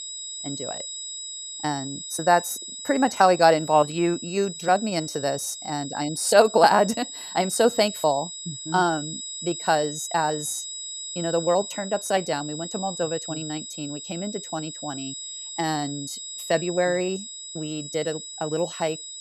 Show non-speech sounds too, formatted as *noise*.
and do it and so that's pretty much how I got involved you you drug me into this and i am so glad *laughs* i'm so thankful mm-hmm. um, because as you know the world turned upside down we went to moldova 2019 we came into 2020 and february we did a, a little hike